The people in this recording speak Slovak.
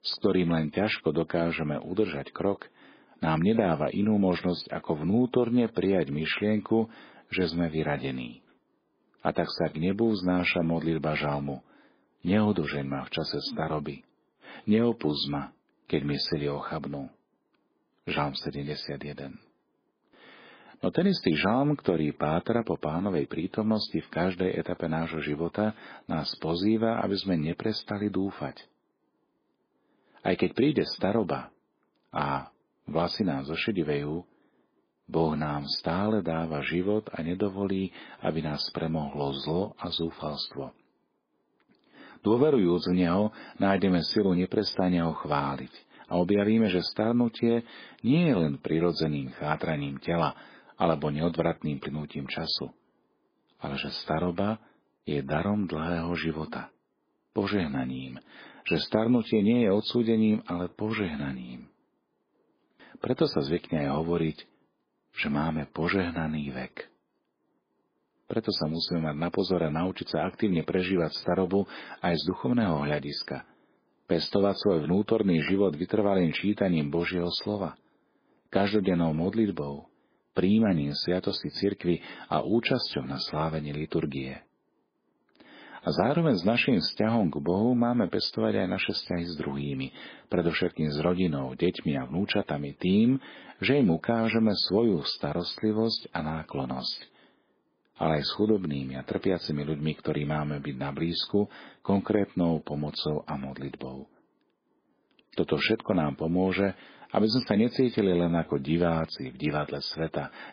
s ktorým len ťažko dokážeme udržať krok, nám nedáva inú možnosť ako vnútorne prijať myšlienku, že sme vyradení. A tak sa k nebu vznáša modlitba žalmu. Neodužeň ma v čase staroby. Neopúz ma, keď my sily ochabnú. Žalm 71 No ten istý žalm, ktorý pátra po pánovej prítomnosti v každej etape nášho života, nás pozýva, aby sme neprestali dúfať. Aj keď príde staroba a vlasy nám zošedivejú, Boh nám stále dáva život a nedovolí, aby nás premohlo zlo a zúfalstvo. Dôverujúc v Neho, nájdeme silu neprestane Ho chváliť. A objavíme, že starnutie nie je len prirodzeným chátraním tela alebo neodvratným plynutím času, ale že staroba je darom dlhého života, požehnaním. Že starnutie nie je odsúdením, ale požehnaním. Preto sa zvykne aj hovoriť, že máme požehnaný vek. Preto sa musíme mať na pozore naučiť sa aktívne prežívať starobu aj z duchovného hľadiska. Pestovať svoj vnútorný život vytrvalým čítaním Božieho slova, každodennou modlitbou, príjmaním sviatosti cirkvy a účasťou na slávení liturgie. A zároveň s našim vzťahom k Bohu máme pestovať aj naše vzťahy s druhými, predovšetkým s rodinou, deťmi a vnúčatami tým, že im ukážeme svoju starostlivosť a náklonosť ale aj s chudobnými a trpiacimi ľuďmi, ktorí máme byť na blízku konkrétnou pomocou a modlitbou. Toto všetko nám pomôže, aby sme sa necítili len ako diváci v divadle sveta,